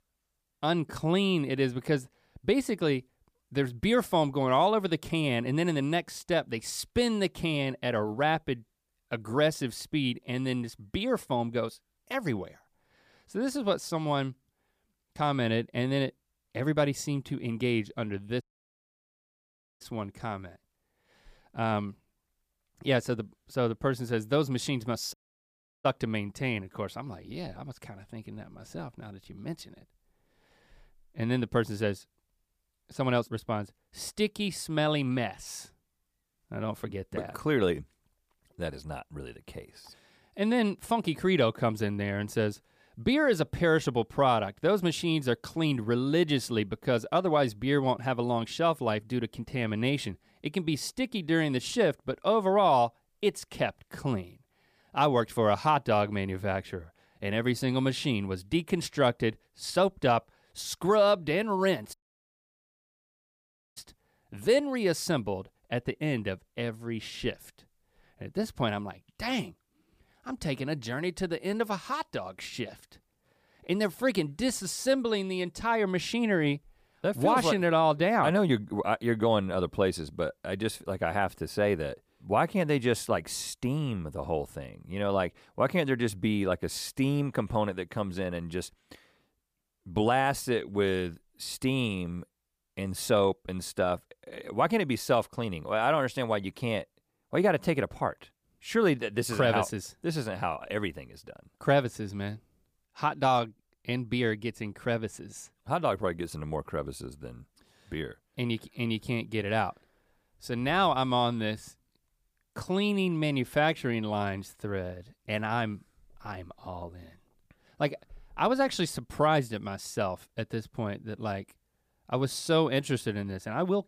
unclean it is because basically there's beer foam going all over the can. And then in the next step, they spin the can at a rapid, aggressive speed. And then this beer foam goes everywhere. So, this is what someone commented. And then it, everybody seemed to engage under this one comment. Um, yeah so the so the person says those machines must suck to maintain of course i'm like yeah i was kind of thinking that myself now that you mention it and then the person says someone else responds sticky smelly mess i don't forget that but clearly that is not really the case and then funky credo comes in there and says beer is a perishable product those machines are cleaned religiously because otherwise beer won't have a long shelf life due to contamination it can be sticky during the shift but overall it's kept clean. I worked for a hot dog manufacturer, and every single machine was deconstructed, soaped up, scrubbed, and rinsed, then reassembled at the end of every shift. And at this point, I'm like, dang, I'm taking a journey to the end of a hot dog shift. And they're freaking disassembling the entire machinery, washing like, it all down. I know you're, you're going other places, but I just like, I have to say that. Why can't they just like steam the whole thing? You know, like why can't there just be like a steam component that comes in and just blasts it with steam and soap and stuff? Why can't it be self-cleaning? Well, I don't understand why you can't. Well, you got to take it apart. Surely th- this is crevices. Isn't how, this isn't how everything is done. Crevices, man. Hot dog and beer gets in crevices. Hot dog probably gets into more crevices than beer. And you and you can't get it out. So now I'm on this. Cleaning manufacturing lines thread, and I'm I'm all in. Like I was actually surprised at myself at this point that like I was so interested in this, and I will